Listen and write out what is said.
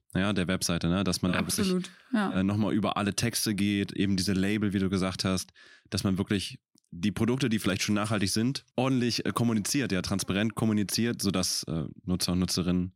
ja, der Webseite, ne? dass man noch ja. äh, nochmal über alle Texte geht, eben diese Label, wie du gesagt hast, dass man wirklich. Die Produkte, die vielleicht schon nachhaltig sind, ordentlich kommuniziert, ja, transparent kommuniziert, sodass äh, Nutzer und Nutzerinnen